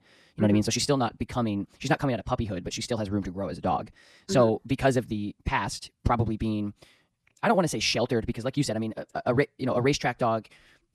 You know mm-hmm. what I mean. So she's still not becoming. She's not coming out of puppyhood, but she still has room to grow as a dog. Mm-hmm. So because of the past, probably being. I don't want to say sheltered because, like you said, I mean a, a, a ra- you know a racetrack dog